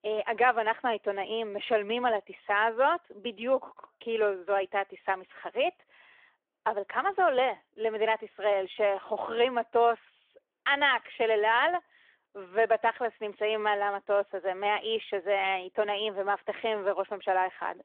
אגב, אנחנו העיתונאים משלמים על הטיסה הזאת, בדיוק כאילו זו הייתה טיסה מסחרית, אבל כמה זה עולה למדינת ישראל שחוכרים מטוס ענק של אל אלעל? ובתכלס נמצאים על המטוס הזה 100 איש, שזה עיתונאים ומאבטחים וראש ממשלה אחד.